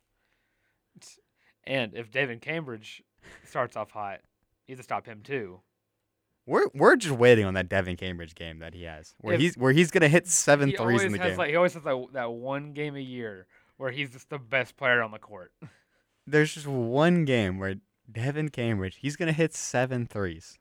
And if David Cambridge starts off hot, you have to stop him too. We're we're just waiting on that Devin Cambridge game that he has, where if, he's where he's gonna hit seven threes in the has game. Like, he always has like, that one game a year where he's just the best player on the court. There's just one game where Devin Cambridge he's gonna hit seven threes.